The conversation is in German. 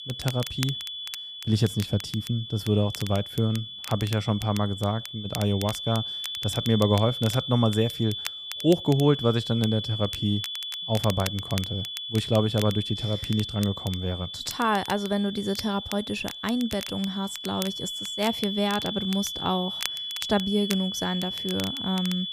mit Therapie. Will ich jetzt nicht vertiefen, das würde auch zu weit führen. Habe ich ja schon ein paar Mal gesagt mit Ayahuasca. Das hat mir aber geholfen. Das hat noch mal sehr viel hochgeholt, was ich dann in der Therapie aufarbeiten konnte wo ich glaube, ich aber durch die Therapie nicht drangekommen wäre. Total. Also wenn du diese therapeutische Einbettung hast, glaube ich, ist es sehr viel wert, aber du musst auch stabil genug sein dafür.